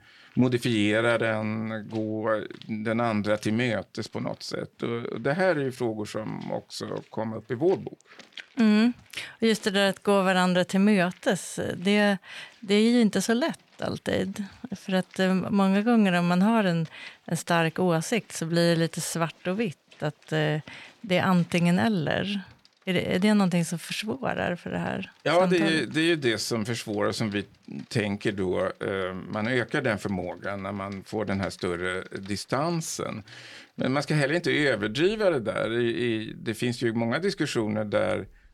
modifiera den, gå den andra till mötes på något sätt? Och det här är ju frågor som också kom upp i vår bok. Mm. Just det där att gå varandra till mötes, det, det är ju inte så lätt alltid. För att många gånger om man har en, en stark åsikt, så blir det lite svart och vitt att det är antingen eller. Är det, är det någonting som försvårar för det här? Ja, det, det är ju det som försvårar som vi tänker då. Eh, man ökar den förmågan när man får den här större distansen. Men man ska heller inte överdriva det där. I, i, det finns ju många diskussioner där